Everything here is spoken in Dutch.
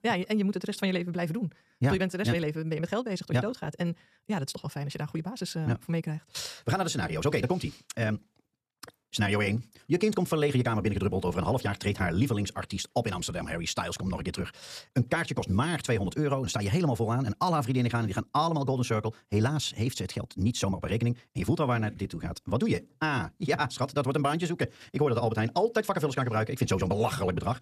Uh, ja en, je, en je moet het de rest van je leven blijven doen. Ja. Tot je bent de rest ja. van je leven ben met geld bezig tot ja. je dood gaat. En ja, dat is toch wel fijn als je daar een goede basis uh, ja. voor mee krijgt. We gaan naar de scenario's. Oké, okay, daar komt die. Um, Scenario 1. Je kind komt verlegen je kamer binnengedruppeld. Over een half jaar treedt haar lievelingsartiest op in Amsterdam. Harry Styles komt nog een keer terug. Een kaartje kost maar 200 euro. En dan sta je helemaal vol aan. En al haar vriendinnen gaan en die gaan allemaal Golden Circle. Helaas heeft ze het geld niet zomaar op haar rekening. En je voelt al waar naar dit toe gaat. Wat doe je? A. Ah, ja, schat, dat wordt een baantje zoeken. Ik hoor dat de Albert Heijn altijd vakkenvullers kan gebruiken. Ik vind het sowieso een belachelijk bedrag.